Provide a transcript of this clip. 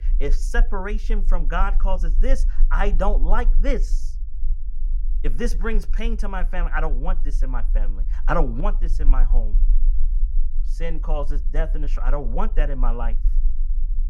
if separation from god causes this i don't like this if this brings pain to my family i don't want this in my family i don't want this in my home sin causes death in the shore. i don't want that in my life